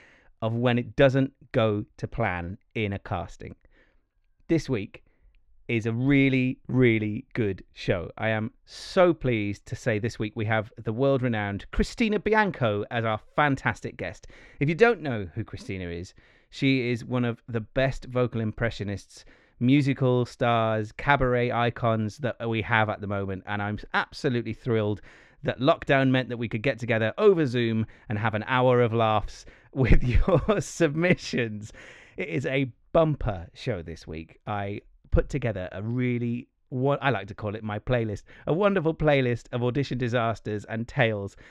Of when it doesn't go to plan in a casting. This week is a really, really good show. I am so pleased to say this week we have the world renowned Christina Bianco as our fantastic guest. If you don't know who Christina is, she is one of the best vocal impressionists, musical stars, cabaret icons that we have at the moment. And I'm absolutely thrilled that lockdown meant that we could get together over zoom and have an hour of laughs with your submissions it is a bumper show this week i put together a really what i like to call it my playlist a wonderful playlist of audition disasters and tales